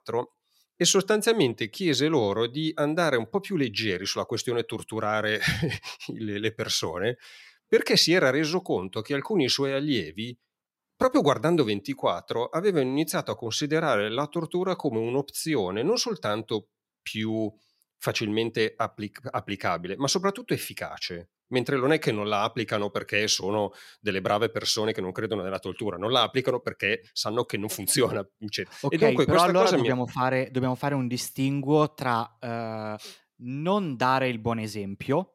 E sostanzialmente chiese loro di andare un po' più leggeri sulla questione torturare le persone, perché si era reso conto che alcuni suoi allievi, proprio guardando 24, avevano iniziato a considerare la tortura come un'opzione non soltanto più facilmente applicabile, ma soprattutto efficace. Mentre non è che non la applicano perché sono delle brave persone che non credono nella toltura, non la applicano perché sanno che non funziona. Cioè, ok, e però allora cosa dobbiamo, mi... fare, dobbiamo fare un distinguo tra uh, non dare il buon esempio.